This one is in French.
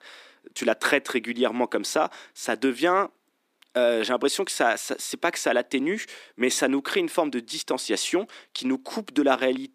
tu la traites régulièrement comme ça, ça devient. Euh, j'ai l'impression que ça, ça, c'est pas que ça l'atténue, mais ça nous crée une forme de distanciation qui nous coupe de la